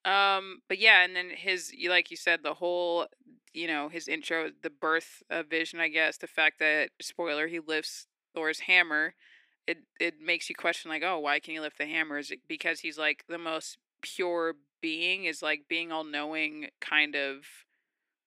but yeah, and then his, like you said, the whole, you know, his intro, the birth of Vision, I guess, the fact that spoiler, he lifts Thor's hammer. It it makes you question, like, oh, why can he lift the hammer? Is it because he's like the most Pure being is like being all knowing, kind of